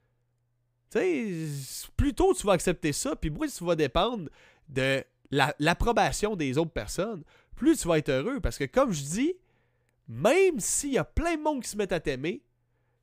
Tu sais, plus tôt tu vas accepter ça puis moins tu vas dépendre de la, l'approbation des autres personnes, plus tu vas être heureux parce que comme je dis, même s'il y a plein de monde qui se mettent à t'aimer,